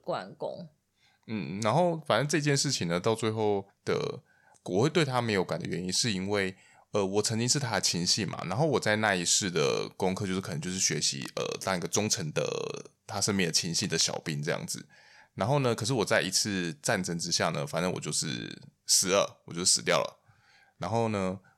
关公。”嗯，然后反正这件事情呢，到最后的我会对他没有感的原因，是因为。呃，我曾经是他的亲信嘛，然后我在那一世的功课就是可能就是学习呃当一个忠诚的他身边的亲信的小兵这样子，然后呢，可是我在一次战争之下呢，反正我就是死了我就死掉了，然后呢